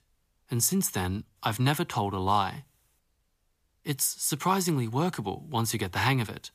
and since then, I've never told a lie. It's surprisingly workable once you get the hang of it.